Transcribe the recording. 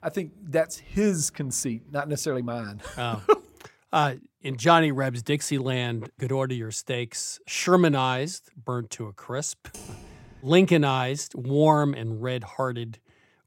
I think that's his conceit, not necessarily mine. oh. uh, in Johnny Reb's Dixieland, good order your steaks, Shermanized, burnt to a crisp, Lincolnized, warm and red hearted,